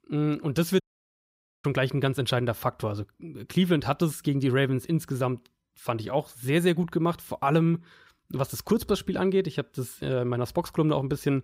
Und das wird schon gleich ein ganz entscheidender Faktor. Also Cleveland hat es gegen die Ravens insgesamt, fand ich auch, sehr, sehr gut gemacht. Vor allem was das kurzwasser angeht, ich habe das äh, in meiner spox auch ein bisschen